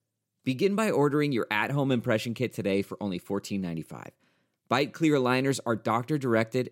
begin by ordering your at-home impression kit today for only $14.95 bite clear aligners are doctor directed